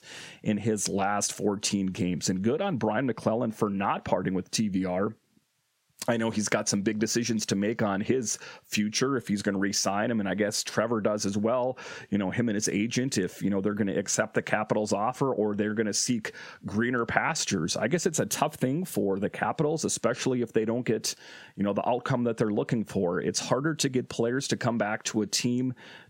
in his last 14 games. And good on Brian McClellan for not parting with TVR. I know he's got some big decisions to make on his Future, if he's going to resign, him and I guess Trevor does as well. You know him and his agent, if you know they're going to accept the Capitals' offer or they're going to seek greener pastures. I guess it's a tough thing for the Capitals, especially if they don't get you know the outcome that they're looking for. It's harder to get players to come back to a team